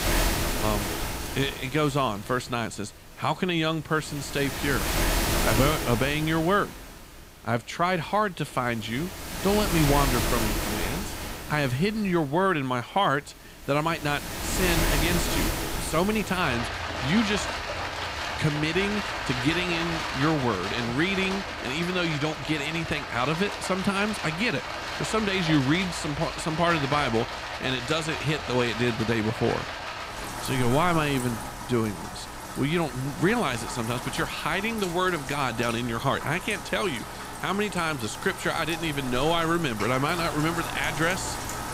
Um, it, it goes on, verse 9 says, How can a young person stay pure? By obe- obeying your word. I've tried hard to find you. Don't let me wander from your commands. I have hidden your word in my heart that I might not sin against you. So many times, you just committing to getting in your word and reading, and even though you don't get anything out of it sometimes, I get it. There's some days you read some part of the Bible and it doesn't hit the way it did the day before. So, you go, why am I even doing this? Well, you don't realize it sometimes, but you're hiding the word of God down in your heart. I can't tell you how many times a scripture I didn't even know I remembered. I might not remember the address,